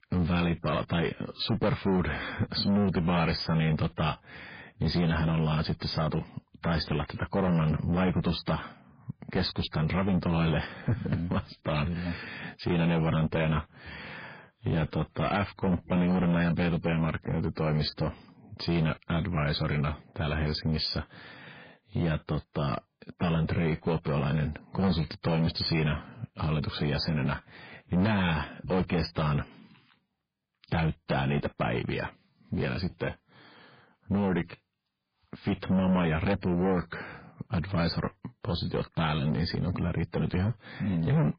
välipala tai Superfood Smoothie Baarissa, niin tota. Niin siinähän ollaan sitten saatu taistella tätä koronan vaikutusta keskustan ravintoloille mm, vastaan hyvä. siinä neuvonantajana. Ja tota f komppani uuden ajan B2B-markkinointitoimisto siinä advisorina täällä Helsingissä. Ja tota Talent kuopiolainen konsulttitoimisto siinä hallituksen jäsenenä. Niin nämä oikeastaan täyttää niitä päiviä vielä sitten Nordic. Fit Mama ja Repo Work Advisor-positiot päälle, niin siinä on kyllä riittänyt ihan, niin, ihan niin.